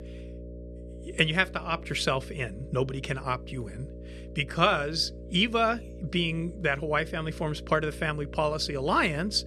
and you have to opt yourself in. Nobody can opt you in because Eva, being that Hawaii Family Forum is part of the Family Policy Alliance,